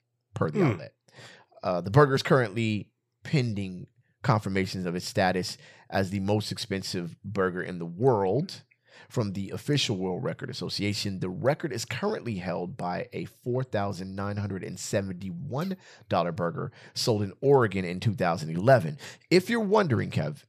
per the mm. outlet. Uh, the burger is currently pending confirmations of its status as the most expensive burger in the world from the official world record association the record is currently held by a $4971 burger sold in oregon in 2011 if you're wondering kev